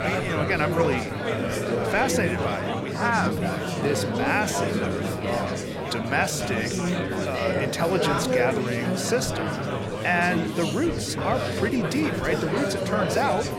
you know, again, I'm really uh, fascinated by. You know, we have this massive domestic uh, intelligence gathering system, and the roots are pretty deep, right? The roots, it turns out,